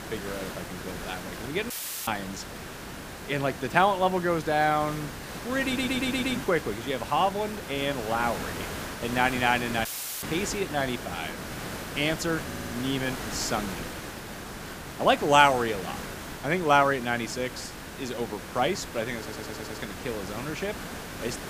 figure out if I can build that way. Because we get into nines. And like the talent level goes down pretty quickly because you have Hovland and Lowry at 99 and 96, Casey at 95, Anser, Neiman, and Sungjae. I like Lowry a lot. I think Lowry at 96 is overpriced, but I think that's going to kill his ownership. I just